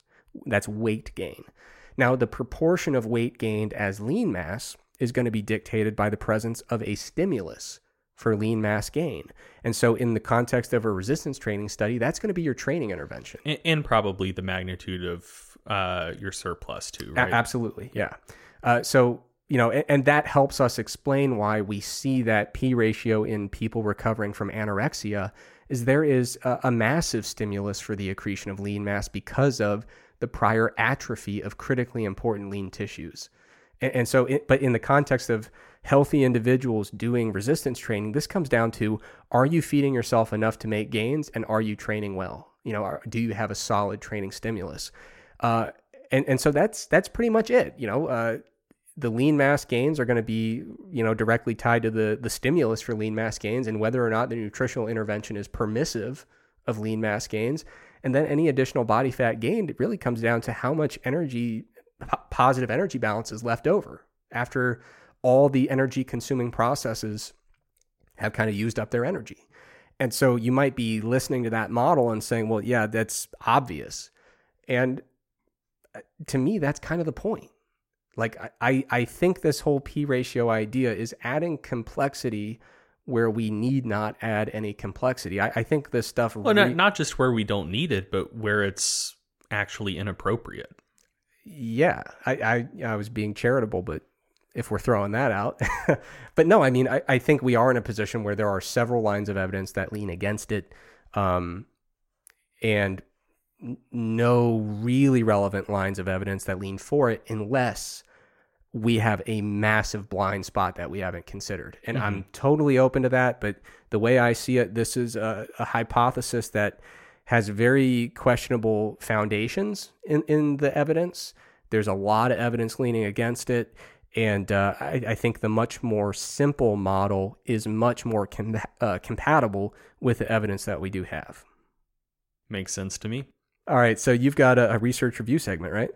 That's weight gain. Now, the proportion of weight gained as lean mass is going to be dictated by the presence of a stimulus for lean mass gain. And so, in the context of a resistance training study, that's going to be your training intervention. And, and probably the magnitude of uh, your surplus, too, right? A- absolutely. Yeah. Uh, so, You know, and and that helps us explain why we see that P ratio in people recovering from anorexia is there is a a massive stimulus for the accretion of lean mass because of the prior atrophy of critically important lean tissues. And and so, but in the context of healthy individuals doing resistance training, this comes down to: Are you feeding yourself enough to make gains? And are you training well? You know, do you have a solid training stimulus? Uh, And and so that's that's pretty much it. You know. the lean mass gains are going to be you know, directly tied to the, the stimulus for lean mass gains and whether or not the nutritional intervention is permissive of lean mass gains. And then any additional body fat gained it really comes down to how much energy, positive energy balance is left over after all the energy consuming processes have kind of used up their energy. And so you might be listening to that model and saying, well, yeah, that's obvious. And to me, that's kind of the point. Like, I, I think this whole P ratio idea is adding complexity where we need not add any complexity. I, I think this stuff. Re- well, not, not just where we don't need it, but where it's actually inappropriate. Yeah. I I, I was being charitable, but if we're throwing that out. but no, I mean, I, I think we are in a position where there are several lines of evidence that lean against it. um, And. No really relevant lines of evidence that lean for it unless we have a massive blind spot that we haven't considered. And mm-hmm. I'm totally open to that. But the way I see it, this is a, a hypothesis that has very questionable foundations in, in the evidence. There's a lot of evidence leaning against it. And uh, I, I think the much more simple model is much more com- uh, compatible with the evidence that we do have. Makes sense to me. All right, so you've got a research review segment, right?